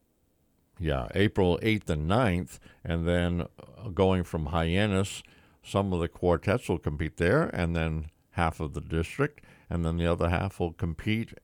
yeah, April 8th and 9th. And then going from Hyannis, some of the quartets will compete there, and then half of the district, and then the other half will compete